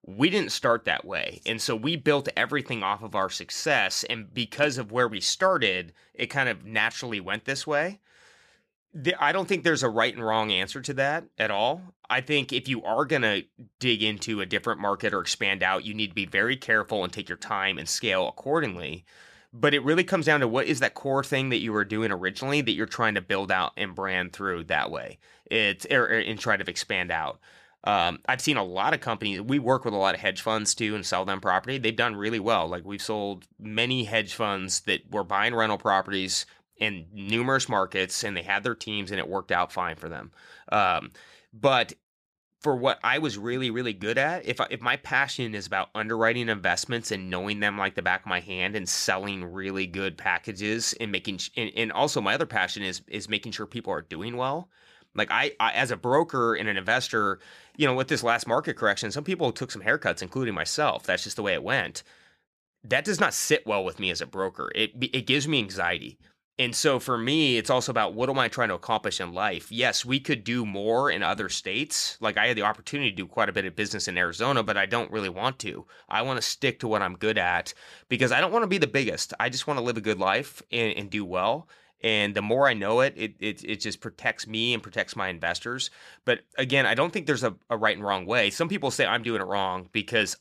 We didn't start that way. And so we built everything off of our success. And because of where we started, it kind of naturally went this way. The, I don't think there's a right and wrong answer to that at all. I think if you are going to dig into a different market or expand out, you need to be very careful and take your time and scale accordingly. But it really comes down to what is that core thing that you were doing originally that you're trying to build out and brand through that way it, or, or, and try to expand out. Um I've seen a lot of companies we work with a lot of hedge funds too and sell them property they've done really well like we've sold many hedge funds that were buying rental properties in numerous markets and they had their teams and it worked out fine for them. Um but for what I was really really good at if I, if my passion is about underwriting investments and knowing them like the back of my hand and selling really good packages and making and, and also my other passion is is making sure people are doing well. Like I, I, as a broker and an investor, you know, with this last market correction, some people took some haircuts, including myself. That's just the way it went. That does not sit well with me as a broker. It it gives me anxiety. And so for me, it's also about what am I trying to accomplish in life? Yes, we could do more in other states. Like I had the opportunity to do quite a bit of business in Arizona, but I don't really want to. I want to stick to what I'm good at because I don't want to be the biggest. I just want to live a good life and, and do well. And the more I know it, it, it it just protects me and protects my investors. But again, I don't think there's a, a right and wrong way. Some people say I'm doing it wrong because